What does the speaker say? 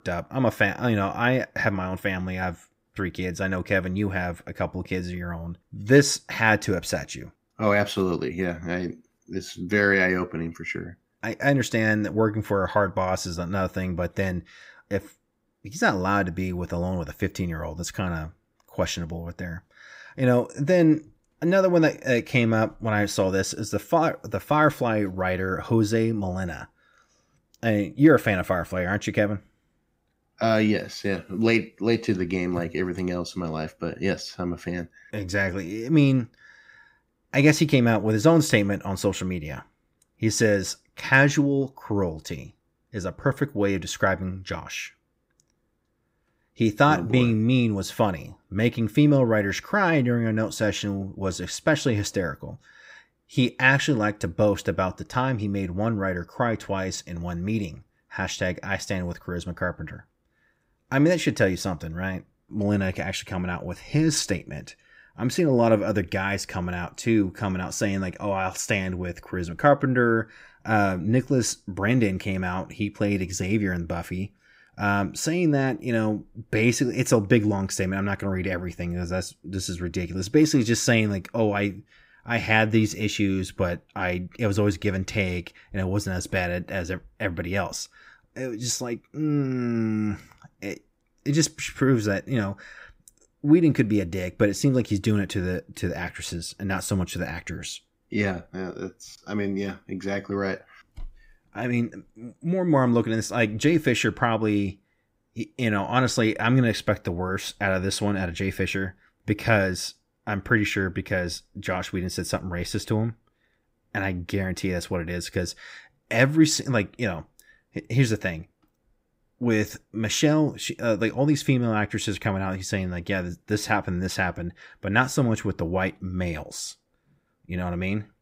up. I'm a fan, you know. I have my own family. I have three kids. I know Kevin. You have a couple of kids of your own. This had to upset you. Oh, absolutely! Yeah, I, it's very eye opening for sure. I understand that working for a hard boss is another thing, but then if he's not allowed to be with alone with a fifteen-year-old, that's kind of questionable, right there. You know. Then another one that came up when I saw this is the, far, the Firefly writer Jose Molina. I mean, you're a fan of Firefly, aren't you, Kevin? Uh yes, yeah. Late, late to the game, like everything else in my life, but yes, I'm a fan. Exactly. I mean. I guess he came out with his own statement on social media. He says, casual cruelty is a perfect way of describing Josh. He thought oh being mean was funny. Making female writers cry during a note session was especially hysterical. He actually liked to boast about the time he made one writer cry twice in one meeting. Hashtag I stand with charisma carpenter. I mean that should tell you something, right? Melina actually coming out with his statement. I'm seeing a lot of other guys coming out too, coming out saying like, "Oh, I'll stand with Charisma Carpenter." Uh, Nicholas Brandon came out; he played Xavier and Buffy, um, saying that you know, basically, it's a big long statement. I'm not going to read everything because that's this is ridiculous. Basically, just saying like, "Oh, I, I had these issues, but I it was always give and take, and it wasn't as bad as everybody else." It was just like, mm, it it just proves that you know. Whedon could be a dick, but it seems like he's doing it to the to the actresses and not so much to the actors. Yeah, that's, I mean, yeah, exactly right. I mean, more and more I'm looking at this, like Jay Fisher probably, you know, honestly, I'm going to expect the worst out of this one, out of Jay Fisher, because I'm pretty sure because Josh Whedon said something racist to him. And I guarantee that's what it is. Because every, like, you know, here's the thing. With Michelle, uh, like all these female actresses coming out, he's saying, like, yeah, this happened, this happened, but not so much with the white males. You know what I mean?